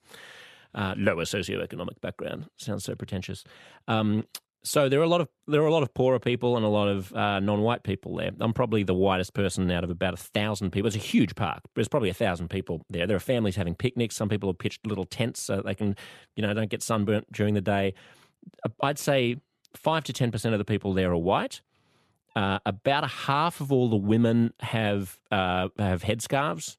Uh, lower socioeconomic background sounds so pretentious. Um, so there are a lot of there are a lot of poorer people and a lot of uh, non-white people there. I'm probably the whitest person out of about a thousand people. It's a huge park. But there's probably a thousand people there. There are families having picnics. Some people have pitched little tents so they can you know don't get sunburnt during the day i'd say 5 to 10% of the people there are white uh about a half of all the women have uh have headscarves